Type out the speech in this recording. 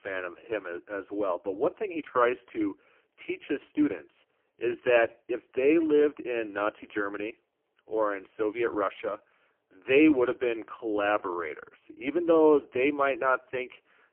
fan of him as well but one thing he tries to teach his students is that if they lived in nazi germany or in soviet russia they would have been collaborators even though they might not think